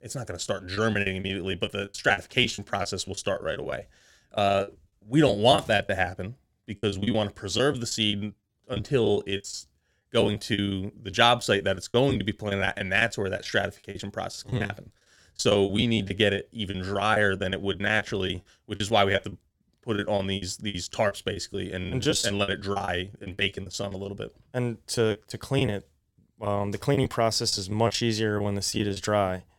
it's not going to start germinating immediately, but the stratification process will start right away. Uh, we don't want that to happen because we want to preserve the seed until it's going to the job site that it's going to be planted, at, and that's where that stratification process can mm-hmm. happen. So we need to get it even drier than it would naturally, which is why we have to. Put it on these these tarps basically, and And just and let it dry and bake in the sun a little bit. And to to clean it, um, the cleaning process is much easier when the seed is dry.